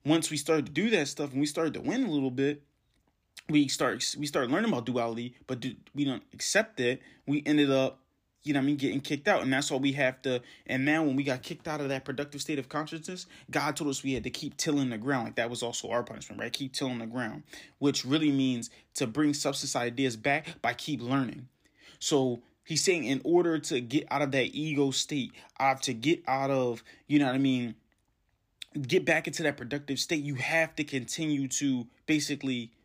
once we started to do that stuff and we started to win a little bit we start we start learning about duality but do, we don't accept it we ended up you know what I mean? Getting kicked out. And that's all we have to. And now, when we got kicked out of that productive state of consciousness, God told us we had to keep tilling the ground. Like that was also our punishment, right? Keep tilling the ground, which really means to bring substance ideas back by keep learning. So, he's saying in order to get out of that ego state, to get out of, you know what I mean? Get back into that productive state, you have to continue to basically